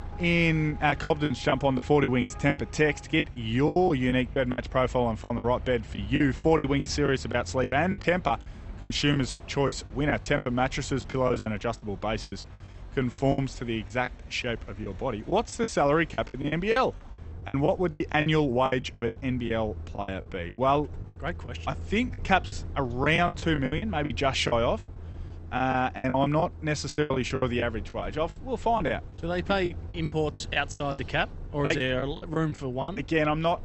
in uh, Cobden's Jump on the 40 Winks Temper text. Get your unique bed match profile and find the right bed for you. 40 Winks serious about sleep and temper. Consumer's Choice winner. Temper mattresses, pillows, and adjustable bases conforms to the exact shape of your body. What's the salary cap in the NBL? And what would the annual wage of an NBL player be? Well, great question. I think the cap's around two million, maybe just shy of. Uh, and I'm not necessarily sure of the average wage. I'll, we'll find out. Do they pay imports outside the cap, or is a- there room for one? Again, I'm not.